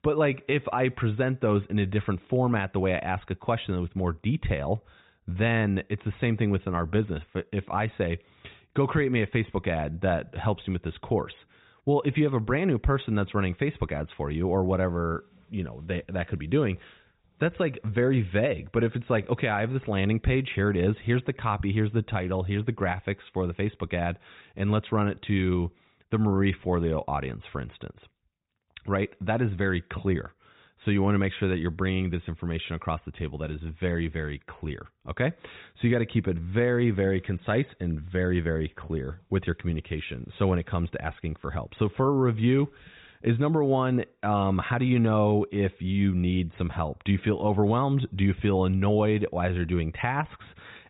But like, if I present those in a different format, the way I ask a question with more detail, then it's the same thing within our business. If I say, go create me a Facebook ad that helps you with this course. Well, if you have a brand new person that's running Facebook ads for you or whatever, you know, they, that could be doing, that's like very vague. But if it's like, okay, I have this landing page, here it is, here's the copy, here's the title, here's the graphics for the Facebook ad, and let's run it to the Marie Forleo audience, for instance, right? That is very clear so you want to make sure that you're bringing this information across the table that is very very clear okay so you got to keep it very very concise and very very clear with your communication so when it comes to asking for help so for a review is number one um, how do you know if you need some help do you feel overwhelmed do you feel annoyed as you're doing tasks